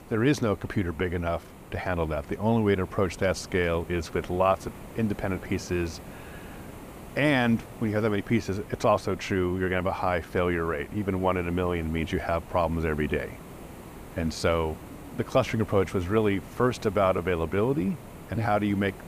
there is no computer big enough to handle that. The only way to approach that scale is with lots of independent pieces. And when you have that many pieces, it's also true you're gonna have a high failure rate. Even one in a million means you have problems every day and so the clustering approach was really first about availability and how do you make